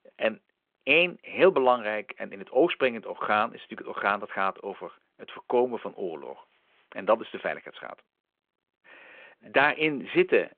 En Eén heel belangrijk en in het oog springend orgaan is natuurlijk het orgaan dat gaat over het voorkomen van oorlog. En dat is de Veiligheidsraad. Daarin zitten